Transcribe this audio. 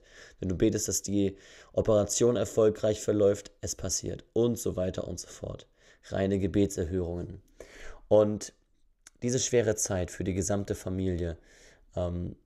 Wenn du betest, dass die Operation erfolgreich verläuft, es passiert. Und so weiter und so fort. Reine Gebetserhörungen. Und diese schwere Zeit für die gesamte Familie,